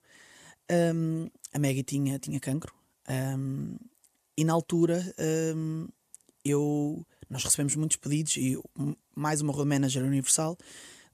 a Maggie tinha, tinha cancro um, e na altura um, eu. Nós recebemos muitos pedidos e mais uma Rua Manager Universal